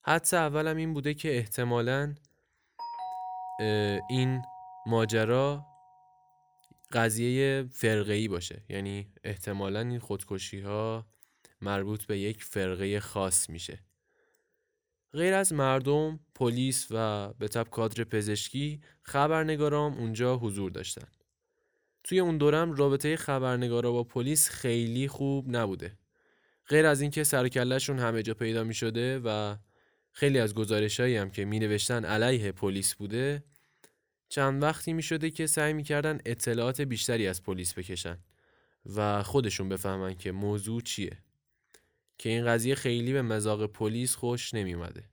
حدس اولم این بوده که احتمالا این ماجرا قضیه فرقه ای باشه یعنی احتمالا این خودکشی ها مربوط به یک فرقه خاص میشه غیر از مردم پلیس و به کادر پزشکی خبرنگارام اونجا حضور داشتن توی اون دورم رابطه خبرنگارا با پلیس خیلی خوب نبوده. غیر از اینکه سر و همه جا پیدا می شده و خیلی از گزارش هایی هم که می نوشتن علیه پلیس بوده، چند وقتی می شده که سعی می کردن اطلاعات بیشتری از پلیس بکشن و خودشون بفهمن که موضوع چیه. که این قضیه خیلی به مزاق پلیس خوش نمی ماده.